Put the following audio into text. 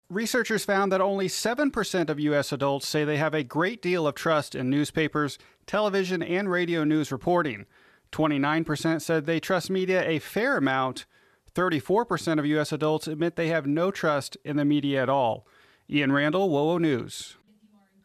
Researchers found that only 7% of US adults say they have a great deal of trust in newspapers, television and radio news reporting. 29% said they trust media a fair amount. 34% of US adults admit they have no trust in the media at all. Ian Randall, WOWO News